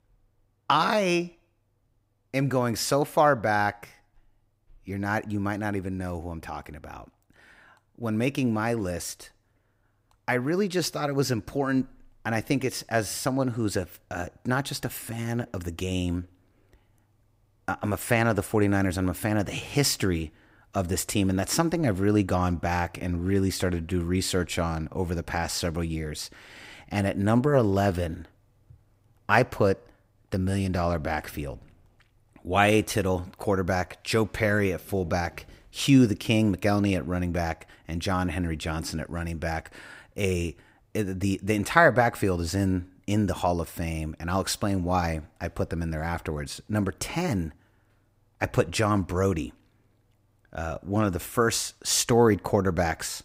I am going so far back, you're not you might not even know who I'm talking about. When making my list, I really just thought it was important, and I think it's as someone who's a uh, not just a fan of the game. I'm a fan of the 49ers. I'm a fan of the history of this team, and that's something I've really gone back and really started to do research on over the past several years. And at number 11, I put the million dollar backfield, Y a tittle quarterback, Joe Perry at fullback. Hugh the King, McElney at running back, and John Henry Johnson at running back. A, a, the, the entire backfield is in, in the Hall of Fame, and I'll explain why I put them in there afterwards. Number 10, I put John Brody, uh, one of the first storied quarterbacks